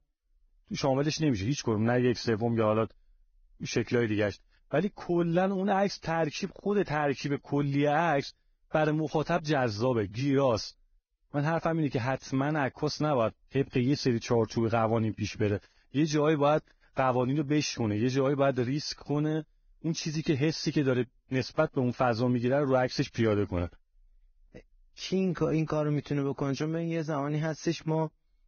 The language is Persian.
شاملش نمیشه هیچ کدوم نه یک سوم یا حالا شکلای دیگه ولی کلا اون عکس ترکیب خود ترکیب کلی عکس برای مخاطب جذاب گیراس من حرفم اینه که حتما عکاس نباید طبق یه سری چارچوب قوانین پیش بره یه جایی باید قوانین رو کنه یه جایی باید ریسک کنه اون چیزی که حسی که داره نسبت به اون فضا میگیره رو عکسش پیاده کنه کینگ این کارو میتونه بکنه چون یه زمانی هستش ما